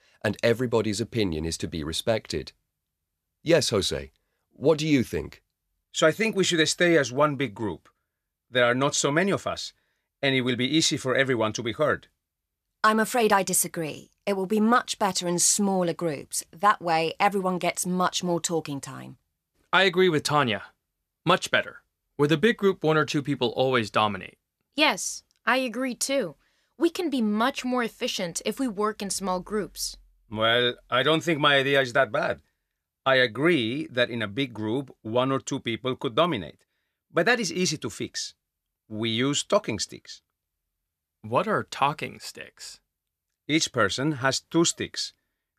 and everybody's opinion is to be respected. Yes, Jose, what do you think? So I think we should stay as one big group. There are not so many of us, and it will be easy for everyone to be heard. I'm afraid I disagree. It will be much better in smaller groups. That way, everyone gets much more talking time. I agree with Tanya. Much better. With a big group, one or two people always dominate. Yes, I agree too. We can be much more efficient if we work in small groups. Well, I don't think my idea is that bad. I agree that in a big group, one or two people could dominate. But that is easy to fix. We use talking sticks. What are talking sticks? Each person has two sticks.